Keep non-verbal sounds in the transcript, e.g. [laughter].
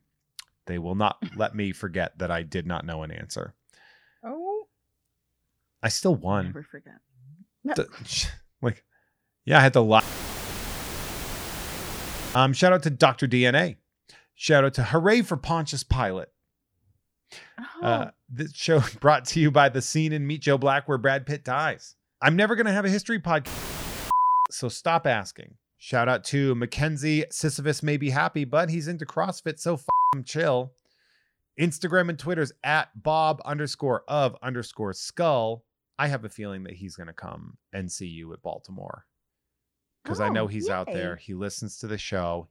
They will not [laughs] let me forget that I did not know an answer. Oh. I still won. Never forget. Like, yeah, I had to lie Um, shout out to Dr. DNA. Shout out to Hooray for Pontius Pilot. Uh, oh. This show brought to you by the scene in Meet Joe Black where Brad Pitt dies. I'm never gonna have a history podcast, sh-t. So stop asking. Shout out to Mackenzie. Sisyphus may be happy, but he's into CrossFit, so f- chill. Instagram and Twitter's at Bob underscore of underscore Skull. I have a feeling that he's gonna come and see you at Baltimore because oh, I know he's yay. out there. He listens to the show.